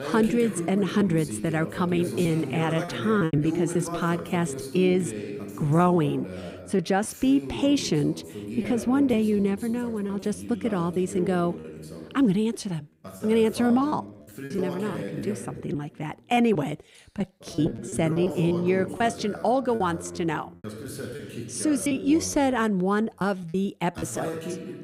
hundreds and hundreds that are coming in at a time because this podcast is growing. So just be patient because one day you never know when I'll just look at all these and go, I'm going to answer them. I'm going to answer them all because you never know. I can do something like that anyway, but keep sending in your question. Olga wants to know. Susie, you said on one of the episodes